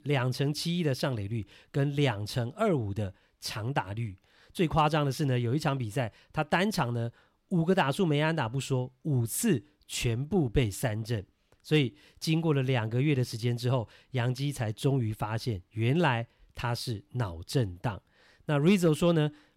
两成七一的上垒率跟两成二五的长打率。最夸张的是呢，有一场比赛他单场呢五个打数没安打不说，五次全部被三振。所以经过了两个月的时间之后，杨基才终于发现，原来他是脑震荡。那 Rizzo 说呢